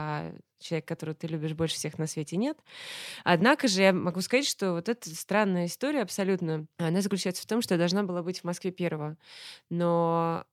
человек, которого ты любишь больше всех на свете, нет. Однако же я могу сказать, что вот эта странная история абсолютно, она заключается в том, что я должна была быть в Москве первого, но